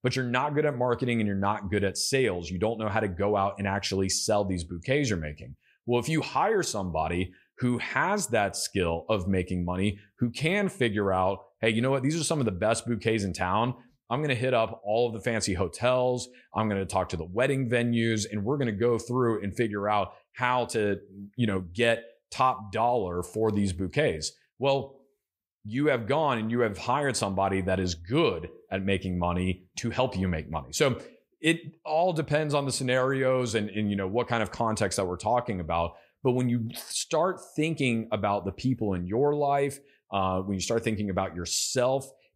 but you're not good at marketing and you're not good at sales you don't know how to go out and actually sell these bouquets you're making well if you hire somebody who has that skill of making money who can figure out hey you know what these are some of the best bouquets in town i'm going to hit up all of the fancy hotels i'm going to talk to the wedding venues and we're going to go through and figure out how to you know get top dollar for these bouquets well, you have gone and you have hired somebody that is good at making money to help you make money. So it all depends on the scenarios and, and you know what kind of context that we're talking about. But when you start thinking about the people in your life, uh, when you start thinking about yourself,